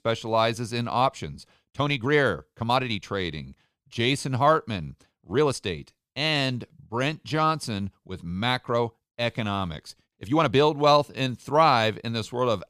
in options. Tony Greer, commodity trading. Jason Hartman, real estate, and Brent Johnson with macro economics. If you want to build wealth and thrive in this world of